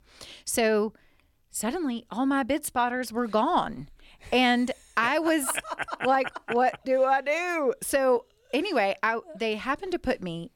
So, suddenly all my bid spotters were gone. And I was like, What do I do? So, anyway, I, they happened to put me